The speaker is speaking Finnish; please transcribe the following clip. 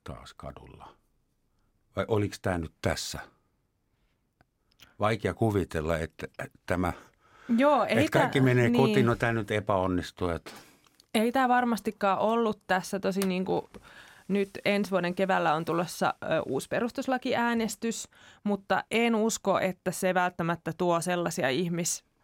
taas kadulla? Vai oliko tämä nyt tässä? Vaikea kuvitella, että tämä. Joo, ei että tämä, kaikki menee kotiin, no niin. tämä nyt epäonnistuu ei tämä varmastikaan ollut tässä tosi niin kuin nyt ensi vuoden keväällä on tulossa uusi perustuslakiäänestys, mutta en usko, että se välttämättä tuo sellaisia